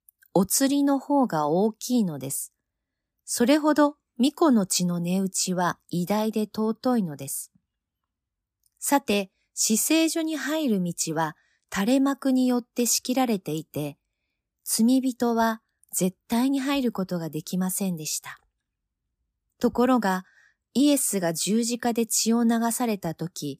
釣りの方が大きいのです。それほど巫女の血の値打ちは偉大で尊いのです。さて、死生所に入る道は垂れ幕によって仕切られていて、罪人は絶対に入ることができませんでした。ところが、イエスが十字架で血を流されたとき、